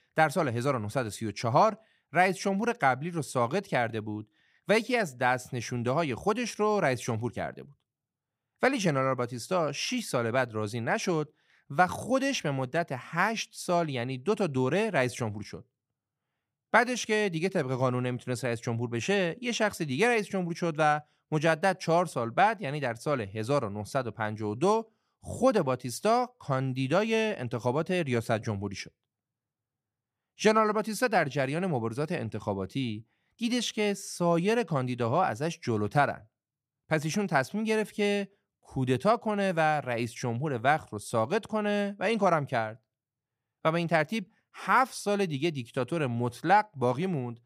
در سال 1934 رئیس جمهور قبلی رو ساقد کرده بود و یکی از دست نشونده های خودش رو رئیس جمهور کرده بود. ولی جنرال باتیستا 6 سال بعد راضی نشد و خودش به مدت 8 سال یعنی دو تا دوره رئیس جمهور شد. بعدش که دیگه طبق قانون نمیتونست رئیس جمهور بشه، یه شخص دیگه رئیس جمهور شد و مجدد 4 سال بعد یعنی در سال 1952 خود باتیستا کاندیدای انتخابات ریاست جمهوری شد. جنرال باتیستا در جریان مبارزات انتخاباتی دیدش که سایر کاندیداها ازش جلوترن. پس ایشون تصمیم گرفت که کودتا کنه و رئیس جمهور وقت رو ساقط کنه و این کارم کرد و به این ترتیب هفت سال دیگه دیکتاتور مطلق باقی موند